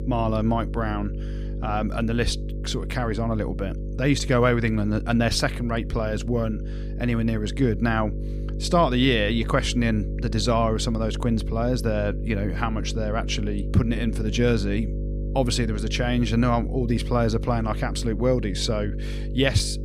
marlo mike brown um, and the list sort of carries on a little bit they used to go away with england and their second rate players weren't anywhere near as good now start of the year you're questioning the desire of some of those quinn's players They're, you know how much they're actually putting it in for the jersey Obviously, there was a change, and now all these players are playing like absolute worldies. So, yes,